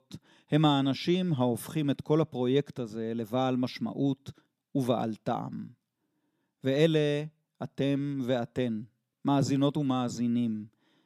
הם האנשים ההופכים את כל הפרויקט הזה לבעל משמעות ובעל טעם. ואלה אתם ואתן, מאזינות ומאזינים,